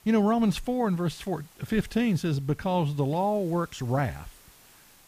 you know, romans 4 and verse 4, 15 says, because the law works wrath.